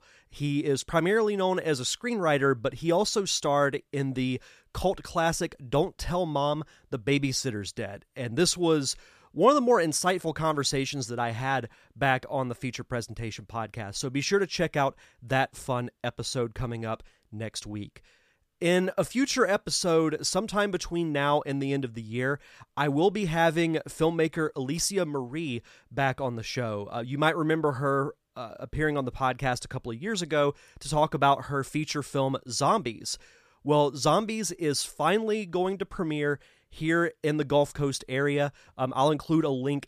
He is primarily known as a screenwriter, but he also starred in the cult classic, Don't Tell Mom the Babysitter's Dead. And this was one of the more insightful conversations that I had back on the Feature Presentation podcast. So be sure to check out that fun episode coming up next week. In a future episode, sometime between now and the end of the year, I will be having filmmaker Alicia Marie back on the show. Uh, you might remember her uh, appearing on the podcast a couple of years ago to talk about her feature film, Zombies. Well, Zombies is finally going to premiere here in the Gulf Coast area. Um, I'll include a link